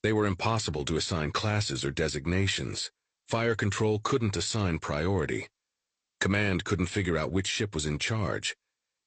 They were impossible to assign classes or designations. Fire control couldn't assign priority command couldn't figure out which ship was in charge